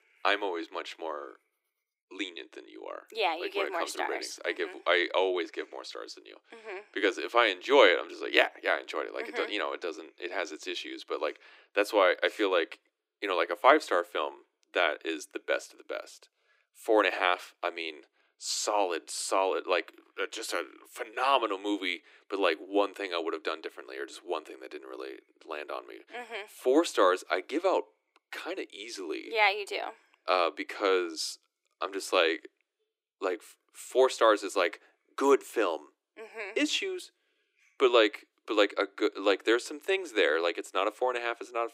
I'm always much more lenient than you are. Yeah, like you when give it more comes stars. To mm-hmm. I give. I always give more stars than you. Mm-hmm. Because if I enjoy it, I'm just like, yeah, yeah, I enjoyed it. Like mm-hmm. it, do, you know, it doesn't. It has its issues, but like that's why I feel like you know, like a five star film that is the best of the best. Four and a half. I mean solid solid like just a phenomenal movie, but like one thing I would have done differently or just one thing that didn't really land on me mm-hmm. four stars I give out kind of easily yeah, you do uh because I'm just like like four stars is like good film mm-hmm. issues but like but like a good like there's some things there like it's not a four and a half it's not a